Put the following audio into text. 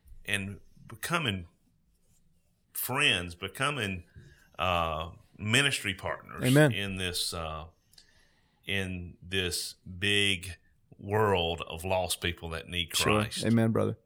uh and becoming friends becoming uh, Ministry partners Amen. in this uh in this big world of lost people that need Christ. Sure. Amen, brother.